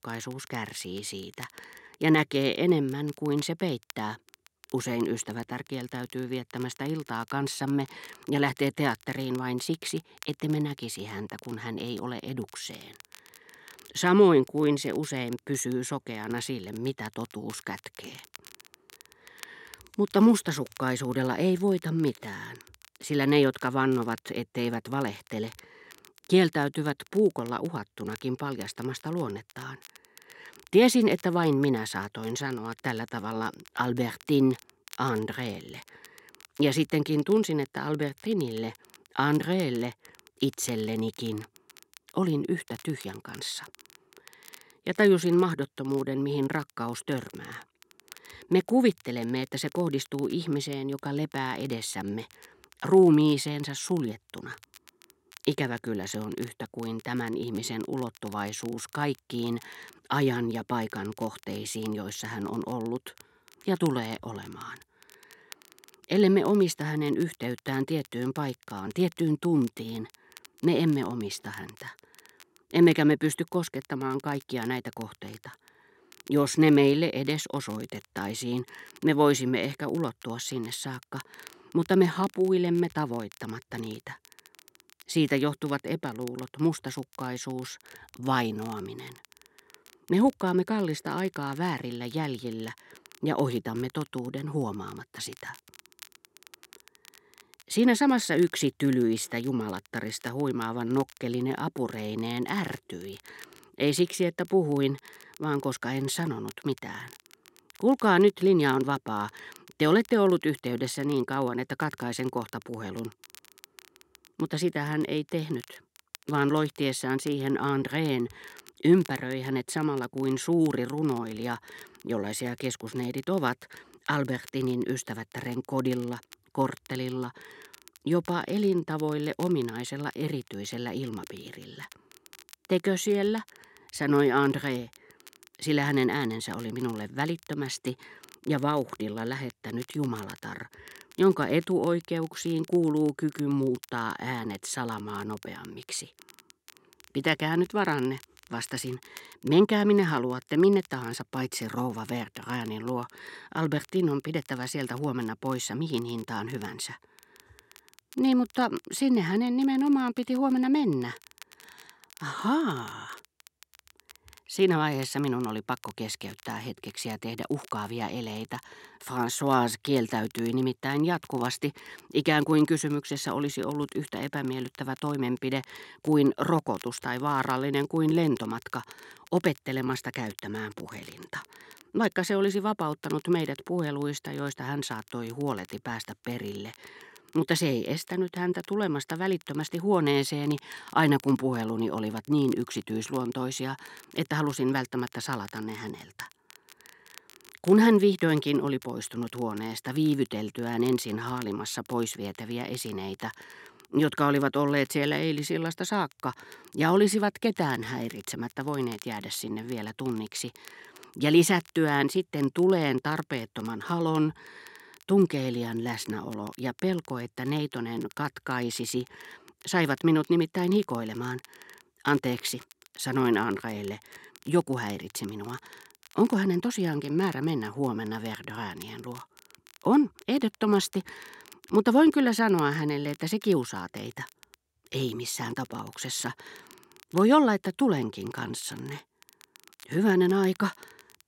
kärsii siitä ja näkee enemmän kuin se peittää. Usein ystävä tarkieltäytyy viettämästä iltaa kanssamme ja lähtee teatteriin vain siksi, että me näkisi häntä, kun hän ei ole edukseen. Samoin kuin se usein pysyy sokeana sille, mitä totuus kätkee. Mutta mustasukkaisuudella ei voita mitään, sillä ne, jotka vannovat etteivät valehtele, kieltäytyvät puukolla uhattunakin paljastamasta luonnettaan. Tiesin, että vain minä saatoin sanoa tällä tavalla Albertin Andreelle. Ja sittenkin tunsin, että Albertinille, Andreelle, itsellenikin olin yhtä tyhjän kanssa. Ja tajusin mahdottomuuden, mihin rakkaus törmää. Me kuvittelemme, että se kohdistuu ihmiseen, joka lepää edessämme, ruumiiseensa suljettuna. Ikävä kyllä se on yhtä kuin tämän ihmisen ulottuvaisuus kaikkiin ajan ja paikan kohteisiin, joissa hän on ollut ja tulee olemaan. Ellemme omista hänen yhteyttään tiettyyn paikkaan, tiettyyn tuntiin, me emme omista häntä. Emmekä me pysty koskettamaan kaikkia näitä kohteita. Jos ne meille edes osoitettaisiin, me voisimme ehkä ulottua sinne saakka, mutta me hapuilemme tavoittamatta niitä. Siitä johtuvat epäluulot, mustasukkaisuus, vainoaminen. Me hukkaamme kallista aikaa väärillä jäljillä ja ohitamme totuuden huomaamatta sitä. Siinä samassa yksi tylyistä jumalattarista huimaavan nokkelinen apureineen ärtyi. Ei siksi, että puhuin, vaan koska en sanonut mitään. Kuulkaa, nyt linja on vapaa. Te olette ollut yhteydessä niin kauan, että katkaisen kohta puhelun. Mutta sitä hän ei tehnyt, vaan loihtiessaan siihen Andreen ympäröi hänet samalla kuin suuri runoilija, jollaisia keskusneidit ovat Albertinin ystävättären kodilla, korttelilla, jopa elintavoille ominaisella erityisellä ilmapiirillä. Tekö siellä, sanoi Andree sillä hänen äänensä oli minulle välittömästi ja vauhdilla lähettänyt jumalatar, jonka etuoikeuksiin kuuluu kyky muuttaa äänet salamaa nopeammiksi. Pitäkää nyt varanne, vastasin. Menkää minne haluatte, minne tahansa paitsi rouva Verdranin luo. Albertin on pidettävä sieltä huomenna poissa, mihin hintaan hyvänsä. Niin, mutta sinne hänen nimenomaan piti huomenna mennä. Ahaa, Siinä vaiheessa minun oli pakko keskeyttää hetkeksi ja tehdä uhkaavia eleitä. Françoise kieltäytyi nimittäin jatkuvasti, ikään kuin kysymyksessä olisi ollut yhtä epämiellyttävä toimenpide kuin rokotus tai vaarallinen kuin lentomatka opettelemasta käyttämään puhelinta. Vaikka se olisi vapauttanut meidät puheluista, joista hän saattoi huolet päästä perille mutta se ei estänyt häntä tulemasta välittömästi huoneeseeni, aina kun puheluni olivat niin yksityisluontoisia, että halusin välttämättä salata ne häneltä. Kun hän vihdoinkin oli poistunut huoneesta viivyteltyään ensin haalimassa pois vietäviä esineitä, jotka olivat olleet siellä eilisillasta saakka ja olisivat ketään häiritsemättä voineet jäädä sinne vielä tunniksi, ja lisättyään sitten tuleen tarpeettoman halon, Tunkeilijan läsnäolo ja pelko, että neitonen katkaisisi, saivat minut nimittäin hikoilemaan. Anteeksi, sanoin Andreelle, joku häiritsi minua. Onko hänen tosiaankin määrä mennä huomenna Verdranien luo? On, ehdottomasti, mutta voin kyllä sanoa hänelle, että se kiusaa teitä. Ei missään tapauksessa. Voi olla, että tulenkin kanssanne. Hyvänen aika,